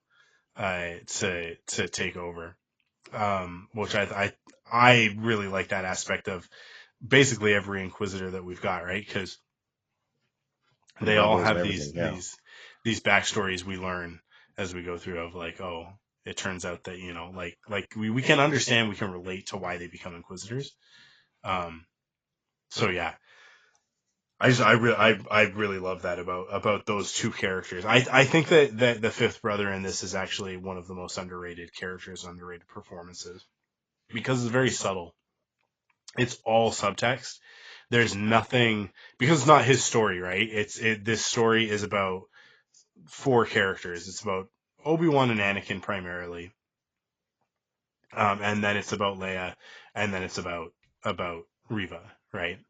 to uh to to take over um which i i i really like that aspect of basically every inquisitor that we've got right cuz the they all have these yeah. these these backstories we learn as we go through of like oh it turns out that you know like like we we can understand we can relate to why they become inquisitors um so yeah I, I really I, I really love that about about those two characters. I, I think that, that the fifth brother in this is actually one of the most underrated characters, underrated performances because it's very subtle. It's all subtext. There's nothing because it's not his story, right? It's it this story is about four characters. It's about Obi-Wan and Anakin primarily. Um, and then it's about Leia and then it's about about Reva, right?